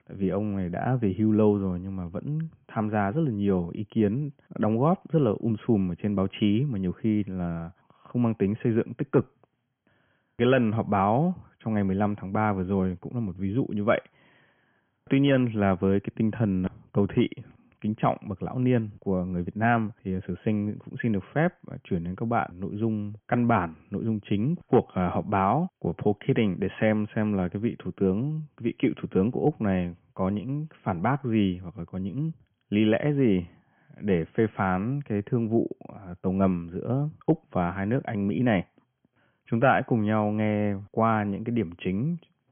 Tại vì ông này đã về hưu lâu rồi nhưng mà vẫn tham gia rất là nhiều ý kiến Đóng góp rất là um sùm ở trên báo chí mà nhiều khi là không mang tính xây dựng tích cực Cái lần họp báo trong ngày 15 tháng 3 vừa rồi cũng là một ví dụ như vậy Tuy nhiên là với cái tinh thần cầu thị kính trọng bậc lão niên của người Việt Nam thì sử sinh cũng xin được phép chuyển đến các bạn nội dung căn bản, nội dung chính của cuộc họp báo của Paul Keating để xem xem là cái vị thủ tướng, vị cựu thủ tướng của Úc này có những phản bác gì hoặc là có những lý lẽ gì để phê phán cái thương vụ tàu ngầm giữa Úc và hai nước Anh Mỹ này. Chúng ta hãy cùng nhau nghe qua những cái điểm chính